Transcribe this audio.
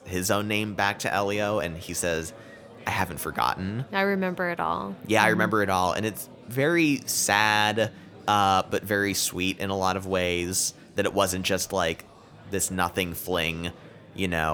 his own name back to Elio, and he says, I haven't forgotten. I remember it all. Yeah, mm-hmm. I remember it all. And it's very sad, uh, but very sweet in a lot of ways that it wasn't just like, this nothing fling, you know.